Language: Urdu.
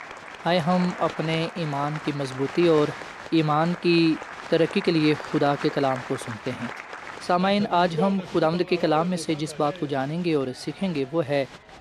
آئے ہم اپنے ایمان کی مضبوطی اور ایمان کی ترقی کے لیے خدا کے کلام کو سنتے ہیں سامعین آج ہم خدا کے کلام میں سے جس بات کو جانیں گے اور سیکھیں گے وہ ہے